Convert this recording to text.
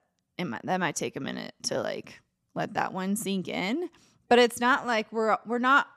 it might, that might take a minute to like let that one sink in but it's not like we're we're not